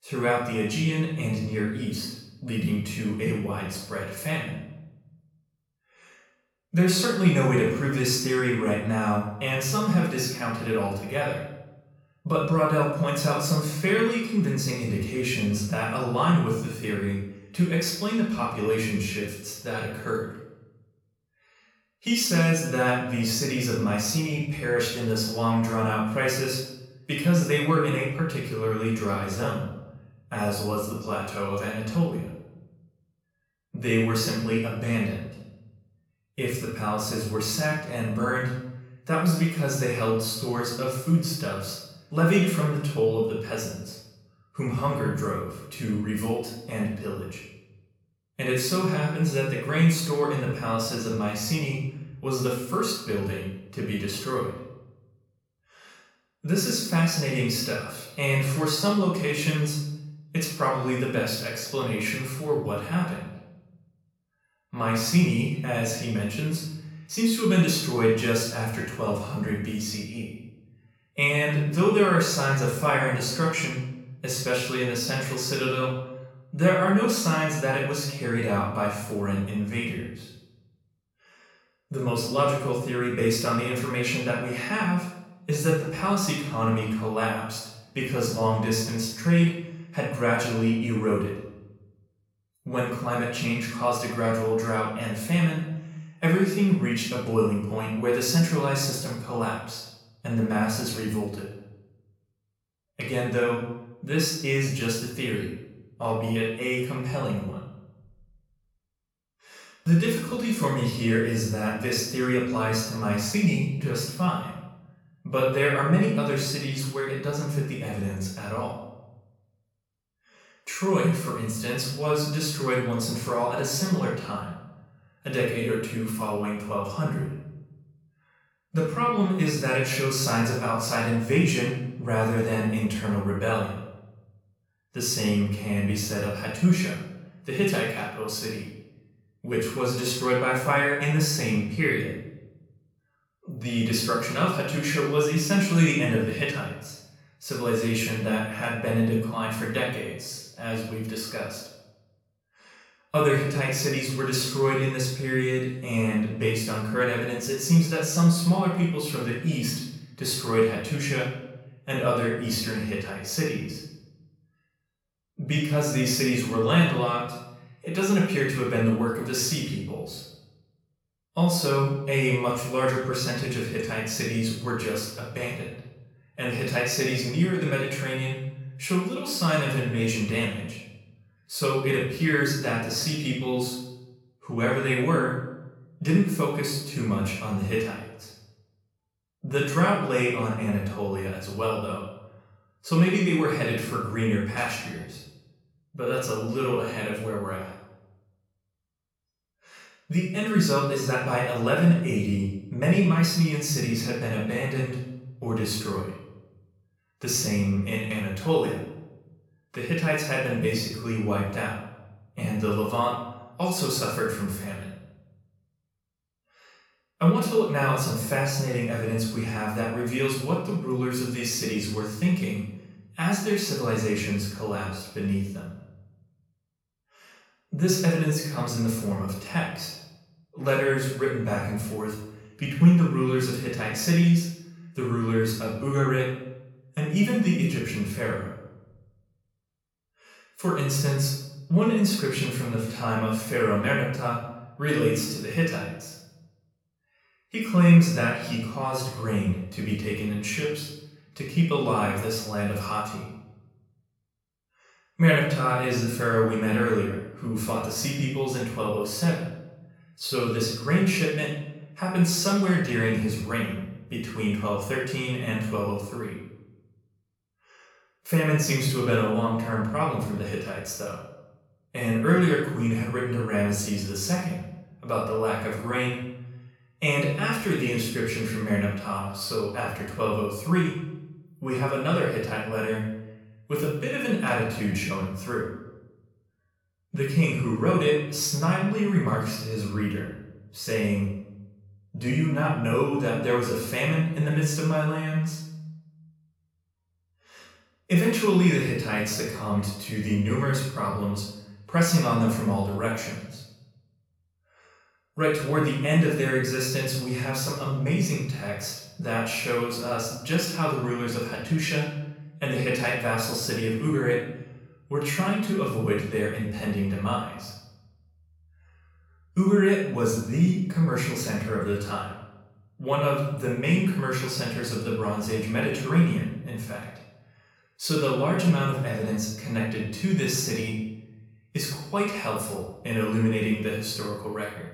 throughout the aegean and near east leading to a widespread famine there's certainly no way to prove this theory right now, and some have discounted it altogether. But Braudel points out some fairly convincing indications that align with the theory to explain the population shifts that occurred. He says that the cities of Mycenae perished in this long drawn out crisis because they were in a particularly dry zone, as was the plateau of Anatolia. They were simply abandoned. If the palaces were sacked and burned, that was because they held stores of foodstuffs levied from the toll of the peasants, whom hunger drove to revolt and pillage. And it so happens that the grain store in the palaces of Mycenae was the first building to be destroyed. This is fascinating stuff, and for some locations, it's probably the best explanation for what happened. Mycenae, as he mentions, seems to have been destroyed just after 1200 BCE. And though there are signs of fire and destruction, especially in the central citadel, there are no signs that it was carried out by foreign invaders. The most logical theory, based on the information that we have, is that the palace economy collapsed because long distance trade had gradually eroded. When climate change caused a gradual drought and famine, everything reached a boiling point where the centralized system collapsed and the masses revolted. Again, though, this is just a theory, albeit a compelling one. The difficulty for me here is that this theory applies to Mycenae just fine, but there are many other cities where it doesn't fit the evidence at all. Troy, for instance, was destroyed once and for all at a similar time, a decade or two following 1200. The problem is that it shows signs of outside invasion rather than internal rebellion. The same can be said of Hattusha, the Hittite capital city, which was destroyed by fire in the same period. The destruction of Hattusha was essentially the end of the Hittites. Civilization that had been in decline for decades, as we've discussed. Other Hittite cities were destroyed in this period, and based on current evidence, it seems that some smaller peoples from the east destroyed Hattusha and other eastern Hittite cities. Because these cities were landlocked, it doesn't appear to have been the work of the Sea Peoples. Also, a much larger percentage of Hittite cities were just abandoned. And the Hittite cities near the Mediterranean show little sign of invasion damage, so it appears that the Sea Peoples, whoever they were, didn't focus too much on the Hittites. The drought lay on Anatolia as well, though, so maybe they were headed for greener pastures. But that's a little ahead of where we're at. The end result is that by 1180, many Mycenaean cities had been abandoned or destroyed. The same in Anatolia. The Hittites had been basically wiped out, and the Levant also suffered from famine. I want to look now at some fascinating evidence we have that reveals what the rulers of these cities were thinking as their civilizations collapsed beneath them. This evidence comes in the form of text letters written back and forth between the rulers of Hittite cities, the rulers of Ugarit, and even the Egyptian pharaoh. For instance, one inscription from the time of Pharaoh Merneptah relates to the Hittites. He claims that he caused grain to be taken in ships to keep alive this land of Hatti. Merneptah is the pharaoh we met earlier, who fought the sea peoples in 1207. So this grain shipment happened somewhere during his reign, between 1213 and 1203. Famine seems to have been a long term problem for the Hittites, though. An earlier queen had written to Ramesses II about the lack of grain, and after the inscription from Merneptah, so after 1203, we have another Hittite letter with a bit of an attitude showing through. The king who wrote it snidely remarks to his reader, saying, Do you not know that there was a famine in the midst of my lands? Eventually, the Hittites succumbed to the numerous problems pressing on them from all directions. Right toward the end of their existence, we have some amazing text that shows us just how the rulers of Hattusha and the Hittite vassal city of Ugarit were trying to avoid their impending demise. Ugarit was the commercial center of the time, one of the main commercial centers of the Bronze Age Mediterranean, in fact. So, the large amount of evidence connected to this city is quite helpful in illuminating the historical record.